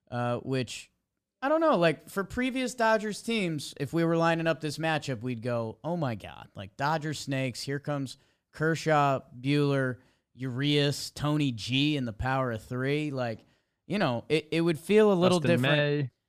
which I don't know. Like for previous Dodgers teams, if we were lining up this matchup, we'd go, oh my god, like Dodgers snakes. Here comes Kershaw, Bueller, Urias, Tony G, in the power of three, like you know it, it would feel a little Austin